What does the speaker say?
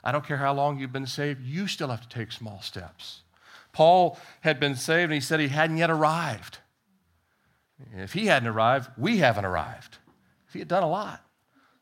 I don't care how long you've been saved; you still have to take small steps. Paul had been saved, and he said he hadn't yet arrived. If he hadn't arrived, we haven't arrived. He had done a lot.